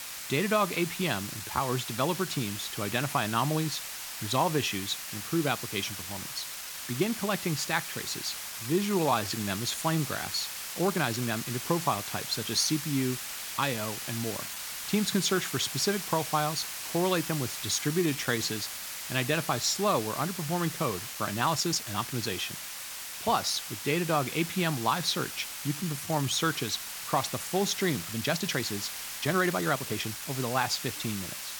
Datadog APM empowers developer teams to identify anomalies, resolve issues, and improve application performance. Begin collecting stack traces, visualizing them as flame graphs, organizing them into profile types such as CPU, IO, and more. Teams can search for specific profiles, correlate them with distributed traces, and identify slow or underperforming code for analysis and optimization. Plus, with Datadog APM Live Search, you can perform searches across the full stream of ingested traces generated by your application over the last 15 minutes.